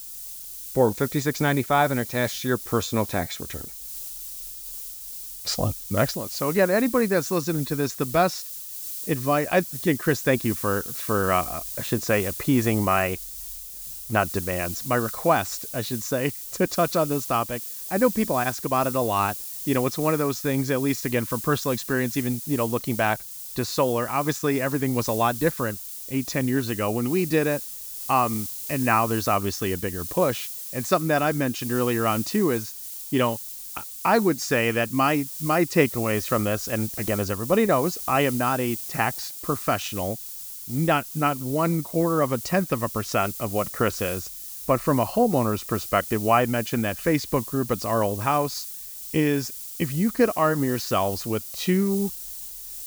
form fifty six ninety five and attached to your personal tax return. Excellent, excellent. So again, anybody that's listening to this, the best advice. Again, Chris, thank you for for uh, I should say appeasing my not demands, my request. I should say to touch on this topic. I know people ask about it a lot. You know, it's one of those things. At least again, from personal experience, even you know looking back solar obviously everything was a lot different eight ten years ago when we did it um and now there's obviously a bigger push and something that i mentioned earlier on too is you know i would say that my my takeaways from this and again as everybody knows i am not a tax professional not not one quarter of a tenth of a percent of what chris is but from a homeowner's perspective why i mentioned that facebook group it's our old house is if you could arm yourselves with two